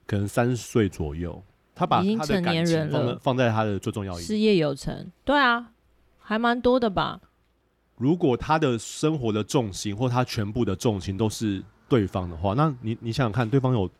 可能三岁左右，他把他的成年人放在他的最重要，事业有成，对啊，还蛮多的吧。如果他的生活的重心或他全部的重心都是对方的话，那你你想想看，对方有